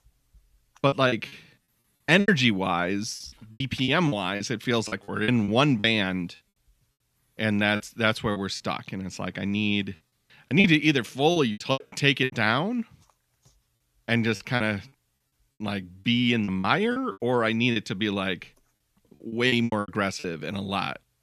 But like energy-wise, BPM-wise, it feels like we're in one band and that's that's where we're stuck and it's like I need I need to either fully t- take it down and just kind of like be in the mire or I need it to be like way more aggressive and a lot